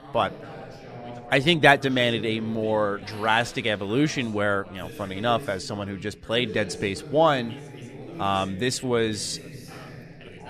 but i think that demanded a more drastic evolution where you know funny enough as someone who just played dead space 1 um, this was